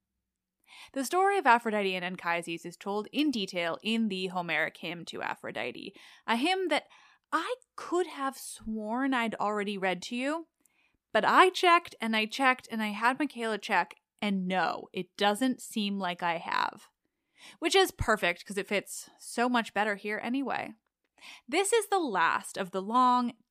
The story of Aphrodite and Anchises is told in detail in the Homeric Hymn to Aphrodite, a hymn that I could have sworn I'd already read to you, but I checked and I checked and I had Michaela check, and no, it doesn't seem like I have. Which is perfect because it fits so much better here anyway. This is the last of the long,